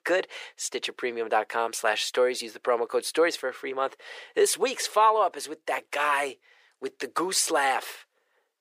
good. Stitcherpremium.com slash stories. Use the promo code stories for a free month. This week's follow up is with that guy with the goose laugh.